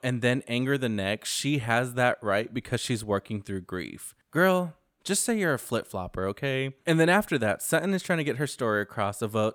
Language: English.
and then anger the next she has that right because she's working through grief girl just say you're a flip-flopper okay and then after that sutton is trying to get her story across